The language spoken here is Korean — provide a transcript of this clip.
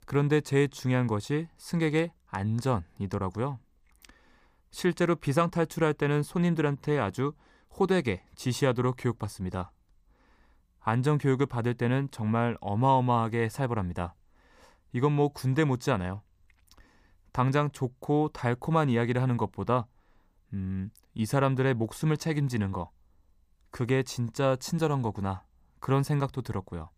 그런데 제일 중요한 것이 승객의 안전이더라고요. 실제로 비상탈출 할 때는 손님들한테 아주 호되게 지시하도록 교육받습니다. 안전교육을 받을 때는 정말 어마어마하게 살벌합니다. 이건 뭐 군대 못지않아요. 당장 좋고 달콤한 이야기를 하는 것보다 음, 이 사람들의 목숨을 책임지는 거 그게 진짜 친절한 거구나 그런 생각도 들었고요